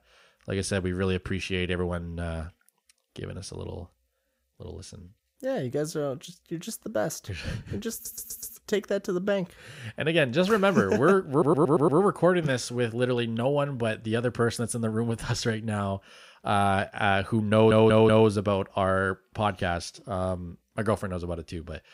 like I said we really appreciate everyone uh giving us a little little listen. Yeah, you guys are all just you're just the best. and just take that to the bank. And again, just remember we're we're recording this with literally no one but the other person that's in the room with us right now uh, uh, who knows about our podcast. Um, my girlfriend knows about it too, but